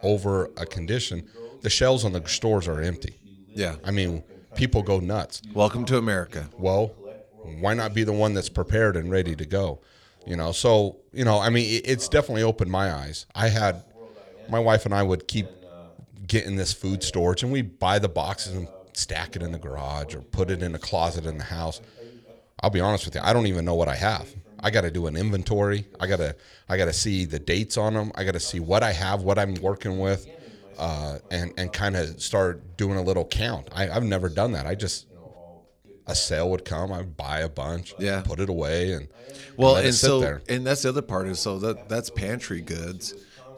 over a condition the shelves on the stores are empty yeah i mean people go nuts welcome to america well why not be the one that's prepared and ready to go you know so you know i mean it, it's definitely opened my eyes i had my wife and I would keep getting this food storage, and we buy the boxes and stack it in the garage or put it in a closet in the house. I'll be honest with you; I don't even know what I have. I got to do an inventory. I gotta, I gotta see the dates on them. I gotta see what I have, what I'm working with, uh, and and kind of start doing a little count. I, I've never done that. I just a sale would come, I'd buy a bunch, yeah, put it away, and well, and, and sit so there. and that's the other part is so that that's pantry goods